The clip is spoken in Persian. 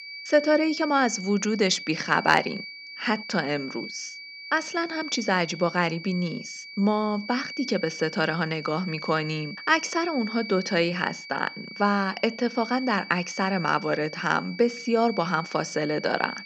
ستاره ای که ما از وجودش بیخبریم حتی امروز اصلا هم چیز عجیب و غریبی نیست ما وقتی که به ستاره ها نگاه می کنیم اکثر اونها دوتایی هستند و اتفاقا در اکثر موارد هم بسیار با هم فاصله دارن